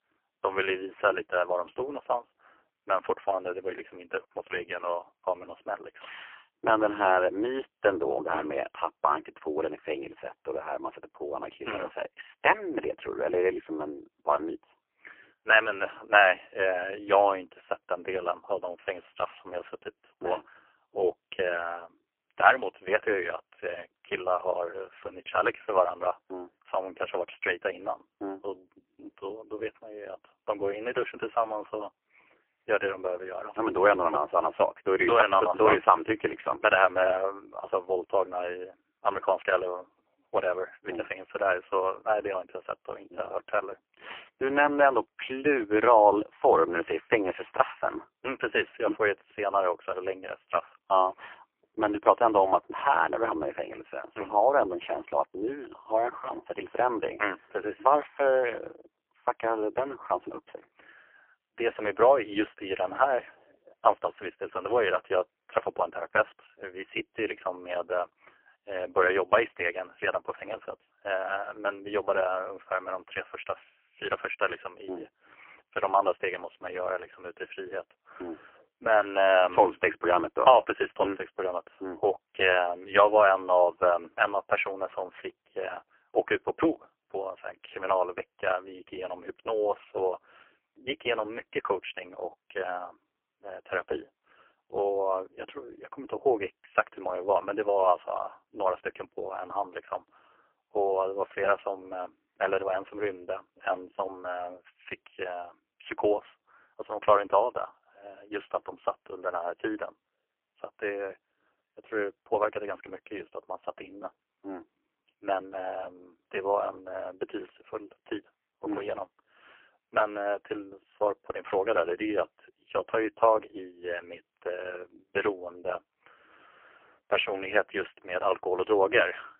De ville visa lite var de stod någonstans, men fortfarande, det var ju liksom inte upp mot väggen och kom med någon smäll. Liksom. Men den här myten då, om att mm. tappa antitvålen i fängelset och det här man sätter på andra killar. Mm. Och så här, stämmer det, tror du? Eller är det liksom en, bara en myt? Nej, men nej. jag har ju inte sett den delen av de fängelsestraff som jag har suttit. Och, eh, däremot vet jag ju att killar har funnit kärlek för varandra, mm. som kanske har varit straighta innan. Mm. och då, då vet man ju att de går in i duschen tillsammans och gör det de behöver göra. Ja, men Då är, ändå någon för... då är det ändå sa- en annan då, sak. Då är det samtycke liksom. Men det här med alltså, våldtagna i amerikanska eller whatever, vilka mm. fängelser det är. Så nej, det har jag inte sett och inte mm. hört heller. Du nämnde ändå pluralform när du säger fängelsestraffen. Mm, precis, jag får ju mm. ett senare också, eller längre straff. Ja. Men du pratar ändå om att här när du hamnar i fängelse, mm. så har du ändå en känsla av att nu har jag en chans till förändring. Mm, precis. Varför fuckar den chansen upp sig? Det som är bra just i den här anstaltsvistelsen, det var ju att jag träffar på en terapeut. Vi sitter ju liksom med börja jobba i stegen redan på fängelset. Men vi jobbade ungefär med de tre-fyra första, fyra första. Liksom i, för de andra stegen måste man göra liksom ute i frihet. Mm. 12-stegsprogrammet då? Ja, precis. 12-stegsprogrammet. Mm. Mm. Jag var en av, en av personerna som fick åka ut på prov på en sån kriminalvecka. Vi gick igenom hypnos och gick igenom mycket coachning och terapi. Och jag, tror, jag kommer inte ihåg exakt hur många det var, men det var alltså några stycken på en hand. Liksom. Och det, var flera som, eller det var en som rymde, en som fick psykos. Alltså de klarade inte av det, just att de satt under den här tiden. Så att det, Jag tror det påverkade ganska mycket, just att man satt inne. Mm. Men det var en betydelsefull tid att gå igenom. Men till svar på din fråga där, det är ju att jag tar ju tag i mitt beroende personlighet just med alkohol och droger.